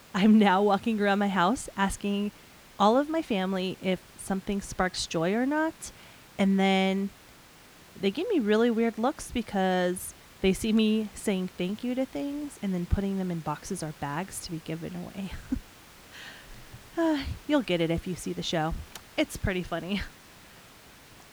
I'm now walking around my house asking all of my family if something sparks joy or not. And then they give me really weird looks because they see me saying thank you to things and then putting them in boxes or bags to be given away. uh, you'll get it if you see the show. It's pretty funny.